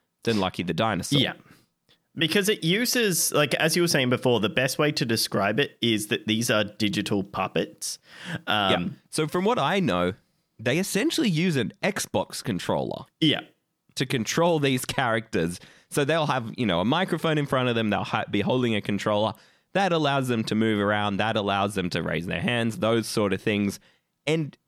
than Lucky the Dinosaur. Yeah. Because it uses, like as you were saying before, the best way to describe it is that these are digital puppets. Um, yeah. So from what I know, they essentially use an Xbox controller. Yeah, to control these characters. So they'll have you know, a microphone in front of them, they'll ha- be holding a controller, that allows them to move around, that allows them to raise their hands, those sort of things. And